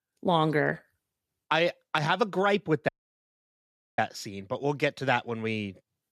longer. I I have a gripe with that scene, but we'll get to that when we.